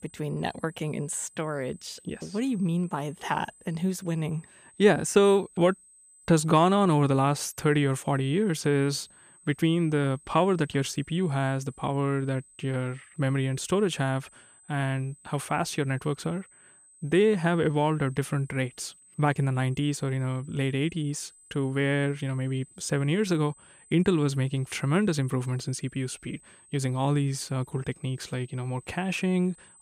between networking and storage. Yes. What do you mean by that, and who's winning? Yeah. So what? what has gone on over the last 30 or 40 years is between the power that your cpu has, the power that your memory and storage have, and how fast your networks are, they have evolved at different rates. back in the 90s or, you know, late 80s, to where, you know, maybe seven years ago, intel was making tremendous improvements in cpu speed, using all these uh, cool techniques like, you know, more caching,